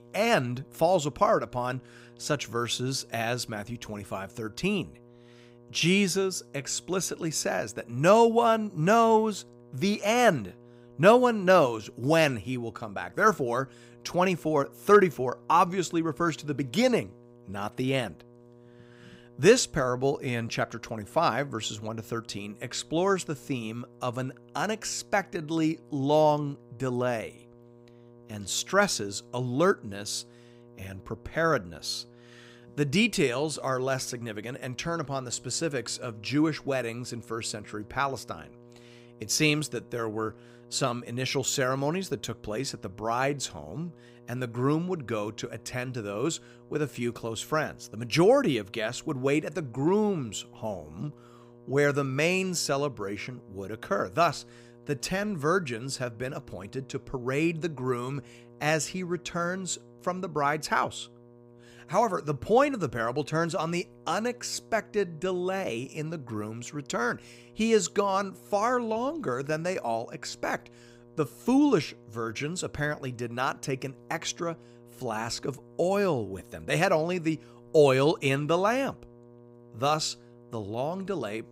"end" falls apart upon such verses as matthew 25:13. jesus explicitly says that no one knows the "end" no one knows when he will come back. therefore, 2434 obviously refers to the beginning, not the end. This parable in chapter 25, verses 1 to 13, explores the theme of an unexpectedly long delay and stresses alertness and preparedness. The details are less significant and turn upon the specifics of Jewish weddings in first century Palestine. It seems that there were. Some initial ceremonies that took place at the bride's home, and the groom would go to attend to those with a few close friends. The majority of guests would wait at the groom's home where the main celebration would occur. Thus, the ten virgins have been appointed to parade the groom as he returns from the bride's house however the point of the parable turns on the unexpected delay in the groom's return he has gone far longer than they all expect the foolish virgins apparently did not take an extra flask of oil with them they had only the oil in the lamp thus the long delay